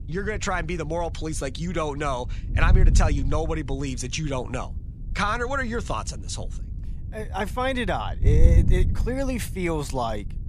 you're going to try and be the moral police like you don't know. And I'm here to tell you, nobody believes that you don't know. Connor, what are your thoughts on this whole thing? I find it odd. It, it clearly feels like